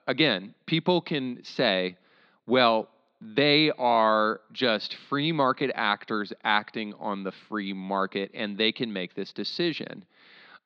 again, people can say, well, they are just free market actors acting on the free market and they can make this decision.